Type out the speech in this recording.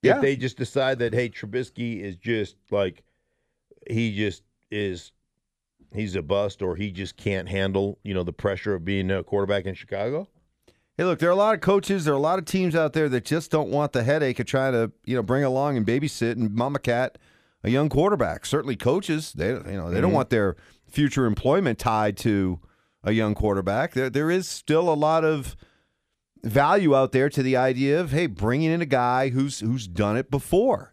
Yeah. If they just decide that, hey, Trubisky is just like he just is, he's a bust, or he just can't handle you know the pressure of being a quarterback in Chicago. Hey, look, there are a lot of coaches. There are a lot of teams out there that just don't want the headache of trying to you know bring along and babysit and mama cat a young quarterback. Certainly, coaches they you know they don't mm-hmm. want their future employment tied to a young quarterback, There, there is still a lot of value out there to the idea of, hey, bringing in a guy who's who's done it before,